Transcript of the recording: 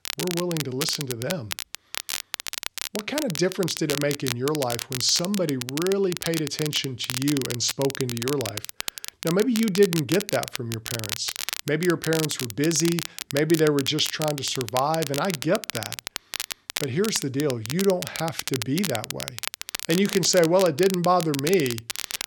we're willing to listen to them. What kind of difference did it make in your life when somebody really paid attention to you and spoke into your life? Now, maybe you didn't get that from your parents. Maybe your parents were busy. Maybe they were just trying to survive. And I get that. But here's the deal you don't have to be that way. And you can say, well, it didn't bother me.